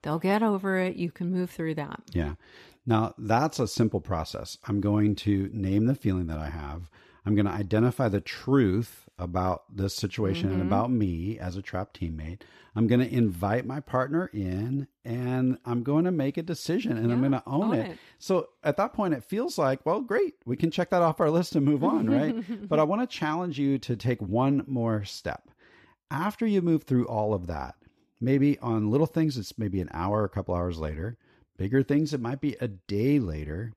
they'll get over it you can move through that yeah now that's a simple process i'm going to name the feeling that i have i'm going to identify the truth about this situation mm-hmm. and about me as a trap teammate i'm going to invite my partner in and i'm going to make a decision and yeah, i'm going to own it. it so at that point it feels like well great we can check that off our list and move on right but i want to challenge you to take one more step after you move through all of that maybe on little things it's maybe an hour or a couple hours later bigger things it might be a day later